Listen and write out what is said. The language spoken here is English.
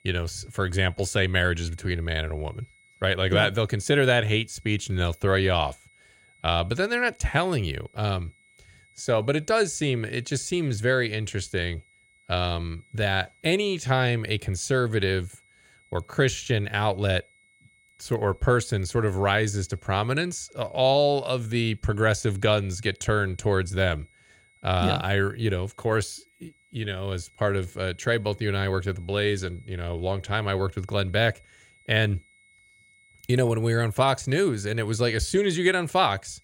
you know for example say marriage is between a man and a woman right like mm-hmm. that, they'll consider that hate speech and they'll throw you off uh, but then they're not telling you um, so but it does seem it just seems very interesting um, that anytime a conservative or christian outlet or person sort of rises to prominence all of the progressive guns get turned towards them uh, yeah. I, you know, of course, you know, as part of uh, Trey, both you and I worked at The Blaze, and, you know, a long time I worked with Glenn Beck. And, you know, when we were on Fox News, and it was like, as soon as you get on Fox,